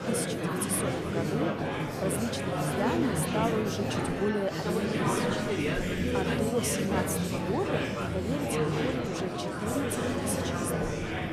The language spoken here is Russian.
В 1900 году различных изданий стало уже чуть более одной тысячи, а до 17 года, не поверите, выходят уже 14 тысяч изданий.